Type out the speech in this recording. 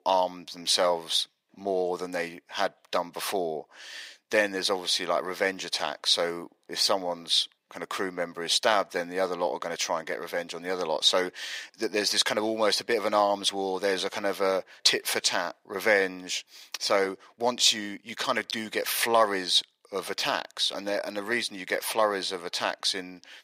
armed themselves more than they had done before. Then there's obviously like revenge attacks. So if someone's kind of crew member is stabbed, then the other lot are going to try and get revenge on the other lot. So th- there's this kind of almost a bit of an arms war. There's a kind of a tit for tat revenge. So once you you kind of do get flurries. Of attacks, and, and the reason you get flurries of attacks in